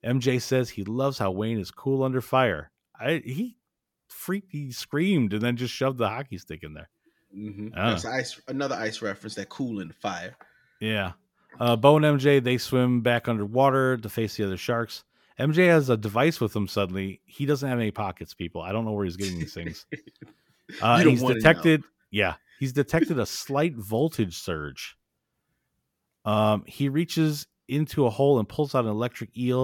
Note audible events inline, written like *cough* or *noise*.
MJ says he loves how Wayne is cool under fire. I, he, freaked, he screamed and then just shoved the hockey stick in there. Mm-hmm. Uh. That's ice, another ice reference, that cool in fire. Yeah. Uh, Bo and MJ, they swim back underwater to face the other sharks. MJ has a device with him suddenly. He doesn't have any pockets, people. I don't know where he's getting these things. Uh, *laughs* he's detected. Yeah, he's detected a slight voltage surge. Um, he reaches into a hole and pulls out an electric eel